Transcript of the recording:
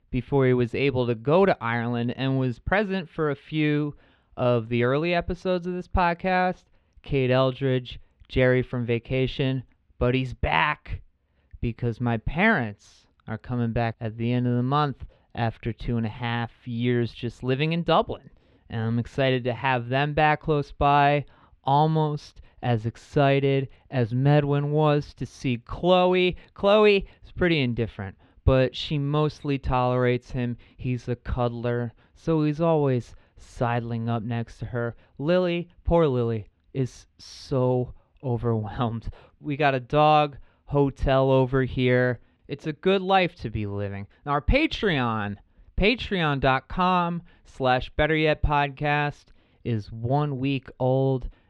before he was able to go to Ireland and was present for a few of the early episodes of this podcast. Kate Eldridge, Jerry from vacation. But he's back because my parents are coming back at the end of the month after two and a half years just living in Dublin. And I'm excited to have them back close by, almost as excited as Medwin was to see Chloe. Chloe is pretty indifferent, but she mostly tolerates him. He's a cuddler, so he's always sidling up next to her. Lily, poor Lily, is so. Overwhelmed. We got a dog hotel over here. It's a good life to be living. Now our Patreon, Patreon.com slash better yet podcast, is one week old,